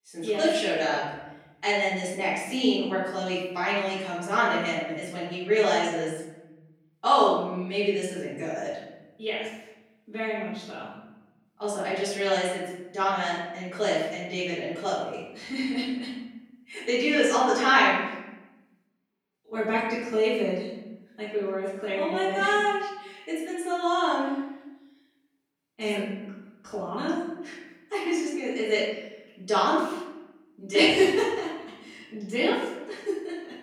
since yes. Cliff showed up. And then this next scene where Chloe finally comes on to him is when he realizes, oh, maybe this isn't good. Yes. Very much so. Also, I just realized it's Donna and Cliff and David and Chloe. they do this all the time. We're back to Clavid, like we were with Claire. Oh and my David. gosh, it's been so long. And it- Klana? I was just gonna, is it Donf? D- diff